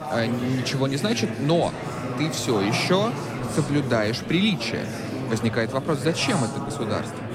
а, ничего не значат, но ты все еще соблюдаешь приличие. Возникает вопрос: зачем это государству?